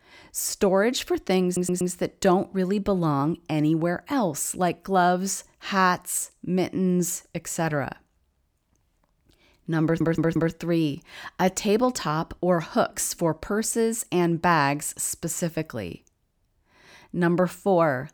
storage for things that don't really belong anywhere else, like gloves, hats, mittens, etc. Number three, a tabletop or hooks for purses and bags specifically. Number four,